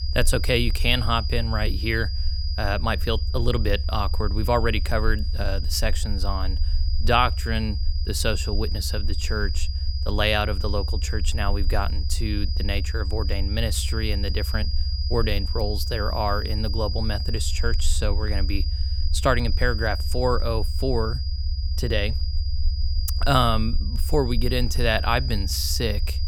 that's okay. You can hop in right here. Uh, it might feel a little bit awkward. We've already covered uh, the sections on doctrine, the social witness of the church, the layout of the local church. Now we've gotten to the nature of ordained ministry and the different ordained roles there are in the global Methodist church. So we're going to be Starting in paragraph four oh four, today. Um, before we get into that, I've been sick;